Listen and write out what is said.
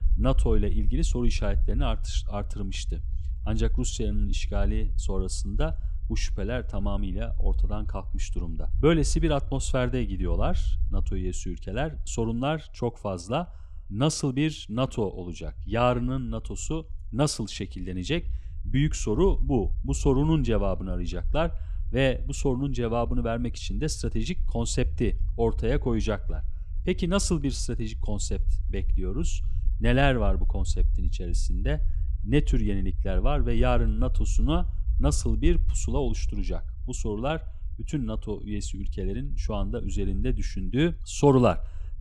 NATO ile ilgili soru işaretlerini artırmıştı. Ancak Rusya'nın işgali sonrasında bu şüpheler tamamıyla ortadan kalkmış durumda. Böylesi bir atmosferde gidiyorlar NATO üyesi ülkeler. Sorunlar çok fazla. Nasıl bir NATO olacak? Yarının NATO'su nasıl şekillenecek? Büyük soru bu. Bu sorunun cevabını arayacaklar ve bu sorunun cevabını vermek için de stratejik konsepti ortaya koyacaklar. Peki nasıl bir stratejik konsept bekliyoruz? Neler var bu konseptin içerisinde? Ne tür yenilikler var ve yarının NATO'suna nasıl bir pusula oluşturacak? Bu sorular bütün NATO üyesi ülkelerin şu anda üzerinde düşündüğü sorular.